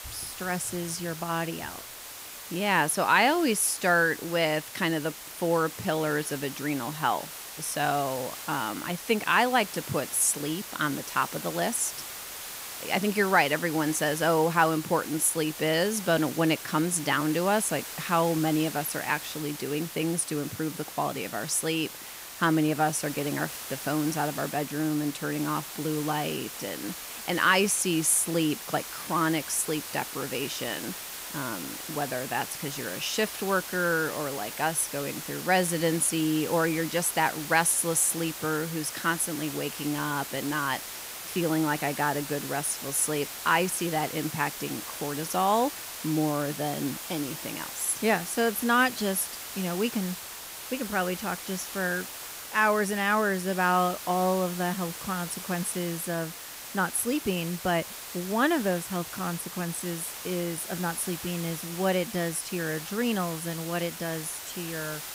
stresses your body out yeah so i always start with kind of the four pillars of adrenal health so um, i think i like to put sleep on the top of the list i think you're right everyone says oh how important sleep is but when it comes down to us like how many of us are actually doing things to improve the quality of our sleep How many of us are getting our the phones out of our bedroom and turning off blue light and and I see sleep like chronic sleep deprivation, um, whether that's because you're a shift worker or like us going through residency or you're just that restless sleeper who's constantly waking up and not feeling like I got a good restful sleep. I see that impacting cortisol more than anything else. Yeah, so it's not just you know we can we can probably talk just for. Hours and hours about all of the health consequences of not sleeping. But one of those health consequences is of not sleeping is what it does to your adrenals and what it does to your